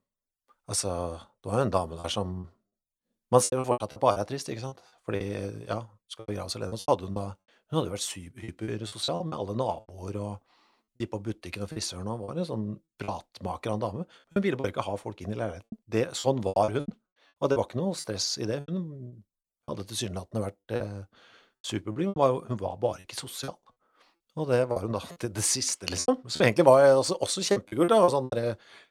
Uh, altså, da var Det var jo en dame der som Man ser jo for seg at det bare er trist, ikke sant? Fordi, ja, skal begrave seg alene. Og så hadde hun da hun hadde vært hypersosial med alle naboer og de på butikken og frisøren. Han var en sånn pratmaker av en dame. Men hun ville bare ikke ha folk inn i leiligheten. Sånn var hun. Og det var ikke noe stress i det. Hun hadde tilsynelatende vært uh, superblid. Hun, hun var bare ikke sosial. Og det var hun da til det siste, liksom. Som egentlig var også, også kjempekult. Og sånn derre